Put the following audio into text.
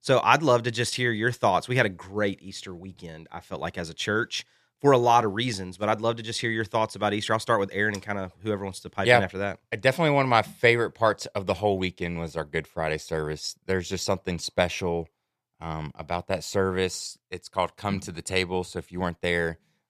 So, I'd love to just hear your thoughts. We had a great Easter weekend, I felt like, as a church for a lot of reasons, but I'd love to just hear your thoughts about Easter. I'll start with Aaron and kind of whoever wants to pipe yeah, in after that. Definitely one of my favorite parts of the whole weekend was our Good Friday service. There's just something special um, about that service. It's called Come to the Table. So, if you weren't there,